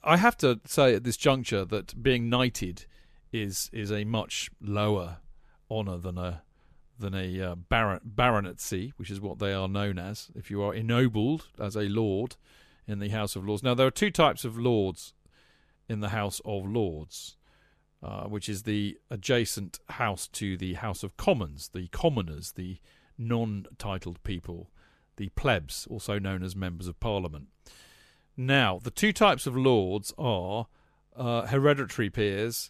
I have to say at this juncture that being knighted is is a much lower. Honor than a than a uh, baron- baronetcy, which is what they are known as. If you are ennobled as a lord in the House of Lords, now there are two types of lords in the House of Lords, uh, which is the adjacent house to the House of Commons. The commoners, the non-titled people, the plebs, also known as members of Parliament. Now, the two types of lords are uh, hereditary peers